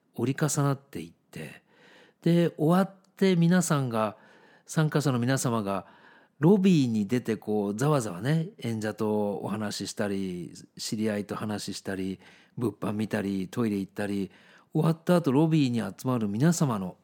折り重なっていってで終わって皆さんが参加者の皆様がロビーに出てこうざわざわね演者とお話ししたり知り合いと話ししたり物販見たりトイレ行ったり終わった後ロビーに集まる皆様の